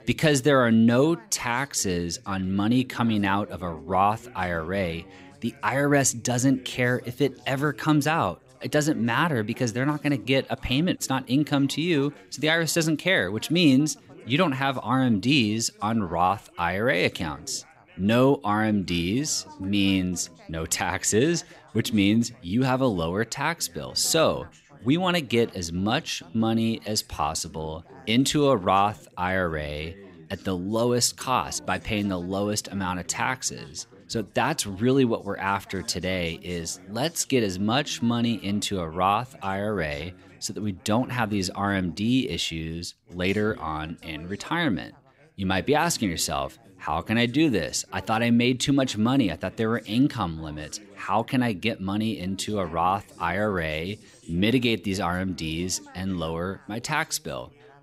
Because there are no taxes on money coming out of a Roth IRA, the IRS doesn't care if it ever comes out. It doesn't matter because they're not going to get a payment. It's not income to you. So the IRS doesn't care, which means you don't have RMDs on Roth IRA accounts. No RMDs means no taxes, which means you have a lower tax bill. So, we want to get as much money as possible into a Roth IRA at the lowest cost by paying the lowest amount of taxes. So, that's really what we're after today is let's get as much money into a Roth IRA so that we don't have these RMD issues later on in retirement. You might be asking yourself, how can I do this? I thought I made too much money. I thought there were income limits. How can I get money into a Roth IRA, mitigate these RMDs, and lower my tax bill?